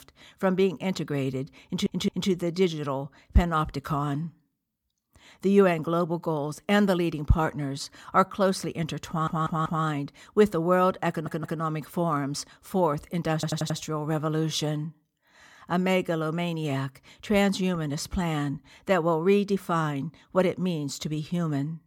from being integrated into the digital panopticon. The UN global goals and the leading partners are closely intertwined with the World Economic Forum's Fourth Industrial Revolution. A megalomaniac transhumanist plan that will redefine what it means to be human,